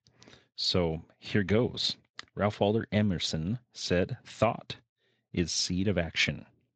so here goes ralph waldo emerson said thought is seed of action